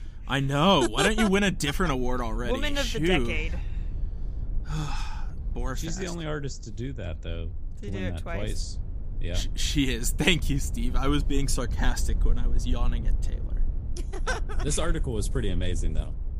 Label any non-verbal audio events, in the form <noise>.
i know why don't you win a different award already Woman of Shoot. the decade <sighs> she's fast. the only artist to do that though to to do it that twice. twice yeah she, she is thank you steve i was being sarcastic when i was yawning at taylor <laughs> this article was pretty amazing though